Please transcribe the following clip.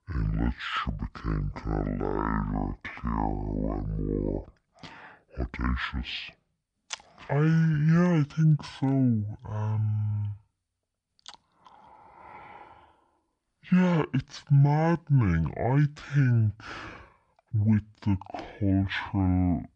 in literature became kind of louder, clearer, and more audacious. I yeah, I think so. Um, yeah, it's maddening. I think with the cultural